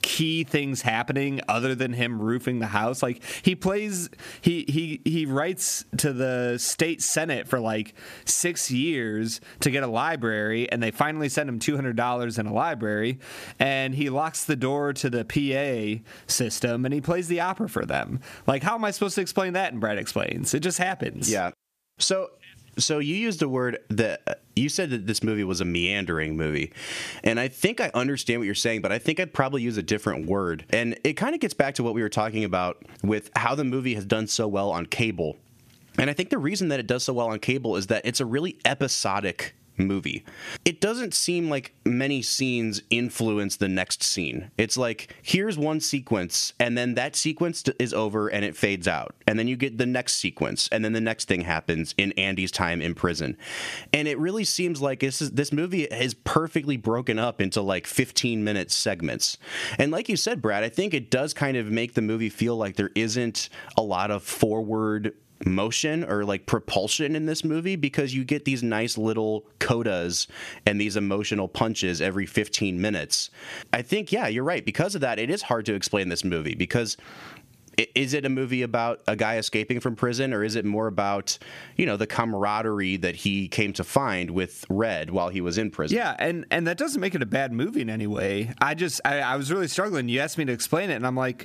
key things happening other than him roofing the house like he plays he he he writes to the state senate for like six years to get a library and they finally send him $200 in a library and he locks the door to the pa system and he plays the opera for them like how am i supposed to explain that and brad explains it just happens yeah so so you used the word that you said that this movie was a meandering movie and I think I understand what you're saying, but I think I'd probably use a different word. And it kind of gets back to what we were talking about with how the movie has done so well on cable. And I think the reason that it does so well on cable is that it's a really episodic movie. It doesn't seem like many scenes influence the next scene. It's like here's one sequence, and then that sequence is over and it fades out. And then you get the next sequence, and then the next thing happens in Andy's time in prison and it really seems like this is this movie is perfectly broken up into like 15 minute segments. And like you said Brad, I think it does kind of make the movie feel like there isn't a lot of forward motion or like propulsion in this movie because you get these nice little codas and these emotional punches every 15 minutes. I think yeah, you're right. Because of that it is hard to explain this movie because is it a movie about a guy escaping from prison or is it more about you know, the camaraderie that he came to find with Red while he was in prison. Yeah, and, and that doesn't make it a bad movie in any way. I just, I, I was really struggling. You asked me to explain it, and I'm like,